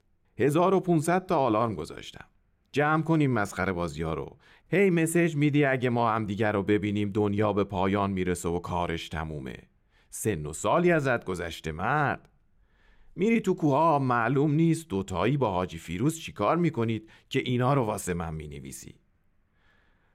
1500 تا آلارم گذاشتم جمع کنیم مسخره بازی ها رو هی hey, مسج میدی اگه ما هم دیگر رو ببینیم دنیا به پایان میرسه و کارش تمومه سن و سالی ازت گذشته مرد میری تو کوها معلوم نیست دوتایی با حاجی فیروز چیکار میکنید که اینا رو واسه من مینویسی